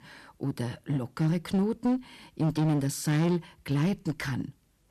Oder lockere Knoten, in denen das Seil gleiten kann.